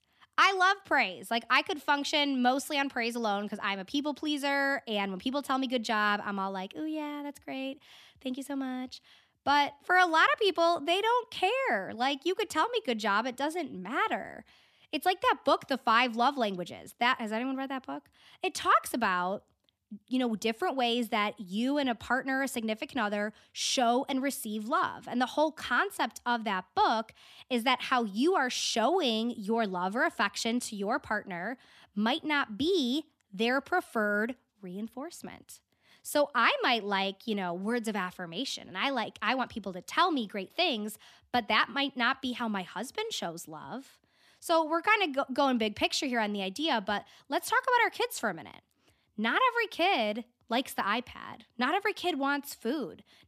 I love praise. Like, I could function mostly on praise alone because I'm a people pleaser. And when people tell me good job, I'm all like, oh, yeah, that's great. Thank you so much. But for a lot of people, they don't care. Like, you could tell me good job, it doesn't matter. It's like that book, The Five Love Languages. That has anyone read that book? It talks about, you know, different ways that you and a partner, a significant other, show and receive love. And the whole concept of that book is that how you are showing your love or affection to your partner might not be their preferred reinforcement. So I might like, you know, words of affirmation and I like I want people to tell me great things, but that might not be how my husband shows love. So, we're kind of go- going big picture here on the idea, but let's talk about our kids for a minute. Not every kid likes the iPad. Not every kid wants food.